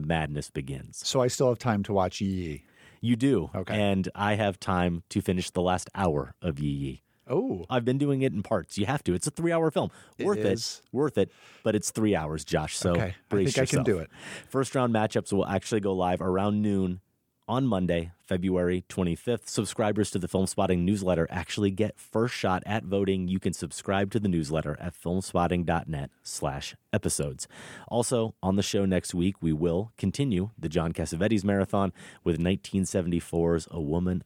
madness begins. So I still have time to watch Yee. Yee. You do. Okay. And I have time to finish the last hour of Yee. Yee. Oh. I've been doing it in parts. You have to. It's a three hour film. It Worth is. it. Worth it. But it's three hours, Josh. So okay. I think yourself. I can do it. First round matchups will actually go live around noon on Monday. February 25th. Subscribers to the Film Spotting newsletter actually get first shot at voting. You can subscribe to the newsletter at filmspotting.net slash episodes. Also, on the show next week, we will continue the John Cassavetes Marathon with 1974's A Woman